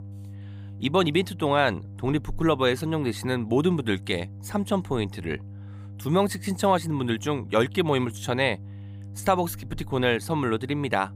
이번 이벤트 동안 독립부클러버에 선정되시는 모든 분들께 3,000포인트를 두 명씩 신청하시는 분들 중 10개 모임을 추천해 스타벅스 기프티콘을 선물로 드립니다.